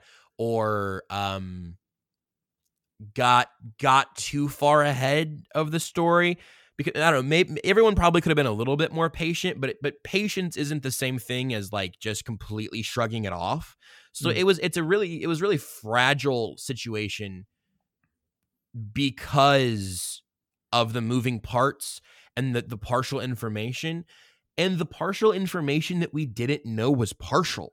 or um, got got too far ahead of the story because I don't know maybe everyone probably could have been a little bit more patient, but but patience isn't the same thing as like just completely shrugging it off. So mm. it was it's a really it was really fragile situation because of the moving parts and the, the partial information. And the partial information that we didn't know was partial.